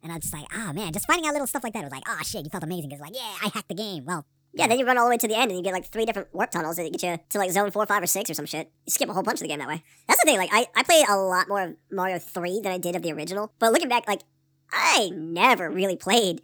And I was just like, oh man, just finding out little stuff like that it was like, oh shit, you felt amazing. Cause like, yeah, I hacked the game. Well, yeah, you know. then you run all the way to the end and you get like three different warp tunnels that get you to like zone four, five, or six or some shit. You skip a whole bunch of the game that way. That's the thing. Like, I, I played a lot more of Mario 3 than I did of the original. But looking back, like, I never really played